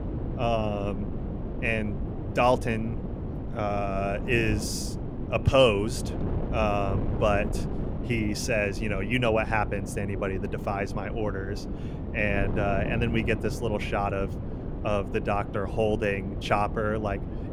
um, and Dalton uh, is opposed. Um, but he says, "You know, you know what happens to anybody that defies my orders." And uh, and then we get this little shot of of the doctor holding Chopper, like.